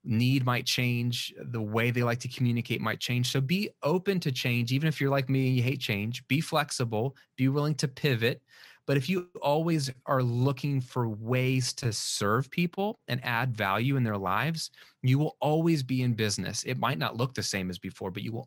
need might change the way they like to communicate might change so be open to change even if you're like me and you hate change be flexible be willing to pivot but if you always are looking for ways to serve people and add value in their lives you will always be in business it might not look the same as before but you